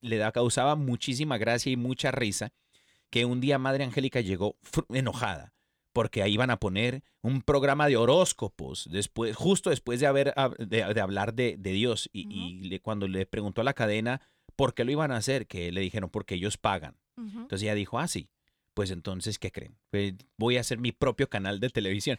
le da, causaba muchísima gracia y mucha risa que un día Madre Angélica llegó enojada porque ahí iban a poner un programa de horóscopos, después justo después de haber, de, de hablar de, de Dios. Y, uh-huh. y le, cuando le preguntó a la cadena, ¿por qué lo iban a hacer? Que le dijeron, porque ellos pagan. Uh-huh. Entonces ella dijo así. Ah, pues entonces qué creen? Pues voy a hacer mi propio canal de televisión